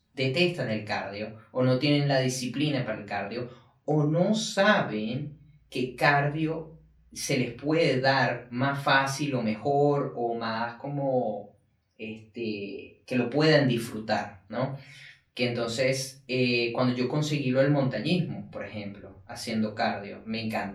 detestan el cardio, o no tienen la disciplina para el cardio, o no saben que cardio se les puede dar más fácil o mejor, o más como este, que lo puedan disfrutar, ¿no? Que entonces, eh, cuando yo conseguí lo del montañismo, por ejemplo, haciendo cardio, me